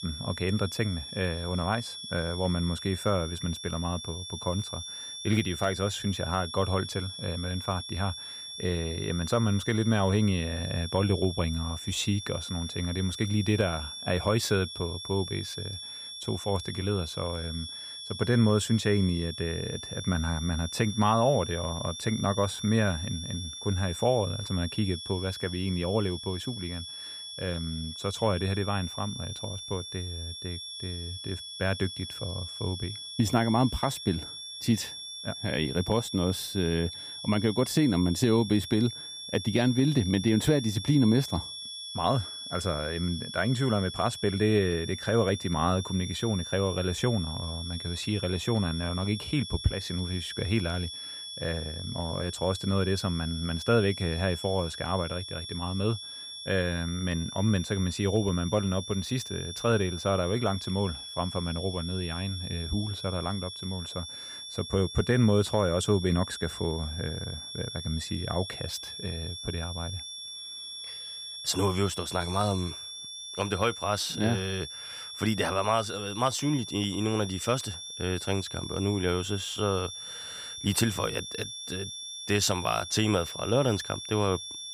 og kan ændre tingene øh, undervejs, øh, hvor man måske før, hvis man spiller meget på, på kontra, hvilket de jo faktisk også synes jeg har et godt hold til øh, med den fart, de har, øh, men så er man måske lidt mere afhængig af og fysik og sådan nogle ting, og det er måske ikke lige det, der er i højsædet på, på AB's øh, to forreste geleder. Så, øh, så på den måde synes jeg egentlig, at, øh, at man, har, man har tænkt meget over det, og, og tænkt nok også mere end, end kun her i foråret, altså man har kigget på, hvad skal vi egentlig overleve på i Superligaen så tror jeg, at det her det er vejen frem, og jeg tror også på, at det, det, det, det er bæredygtigt for, for OB. Vi snakker meget om presspil tit ja. her i reposten også, og man kan jo godt se, når man ser OB's spil, at de gerne vil det, men det er jo en svær disciplin at mestre. Meget. Altså, der er ingen tvivl om, med presspil, det, det kræver rigtig meget kommunikation, det kræver relationer, og man kan jo sige, at relationerne er jo nok ikke helt på plads endnu, hvis vi skal være helt ærlige. Og jeg tror også, det er noget af det, som man, man stadigvæk her i foråret skal arbejde rigtig, rigtig meget med men omvendt, så kan man sige, at rober man bolden op på den sidste tredjedel, så er der jo ikke langt til mål. Fremfor man rober ned i egen øh, hule, så er der langt op til mål. Så, så på, på den måde tror jeg også, at vi nok skal få, øh, hvad, hvad kan man sige, afkast øh, på det arbejde. Altså nu har vi jo stået og snakket meget om, om det høje pres, ja. øh, fordi det har været meget, meget synligt i, i nogle af de første øh, træningskampe, og nu vil jeg jo så, så lige tilføje, at, at det, som var temaet fra lørdagens kamp, det var